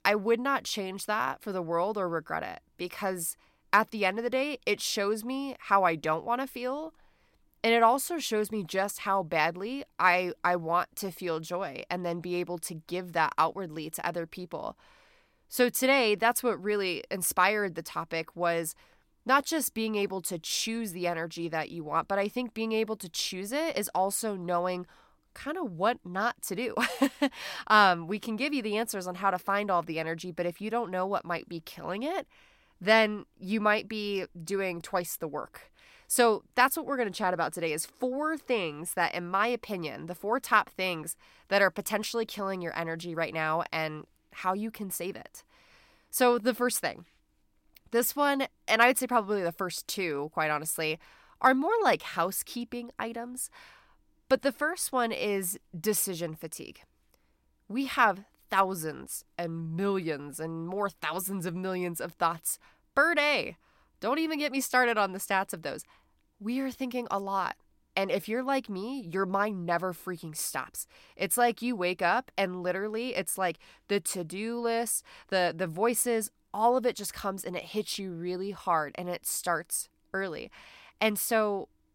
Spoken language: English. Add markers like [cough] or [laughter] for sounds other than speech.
I would not change that for the world or regret it because at the end of the day, it shows me how I don't wanna feel and it also shows me just how badly I, I want to feel joy and then be able to give that outwardly to other people so today that's what really inspired the topic was not just being able to choose the energy that you want but i think being able to choose it is also knowing kind of what not to do [laughs] um, we can give you the answers on how to find all the energy but if you don't know what might be killing it then you might be doing twice the work. So that's what we're going to chat about today is four things that in my opinion, the four top things that are potentially killing your energy right now and how you can save it. So the first thing. This one and I would say probably the first two quite honestly, are more like housekeeping items. But the first one is decision fatigue. We have thousands and millions and more thousands of millions of thoughts bird a don't even get me started on the stats of those we are thinking a lot and if you're like me your mind never freaking stops it's like you wake up and literally it's like the to-do list the the voices all of it just comes and it hits you really hard and it starts early and so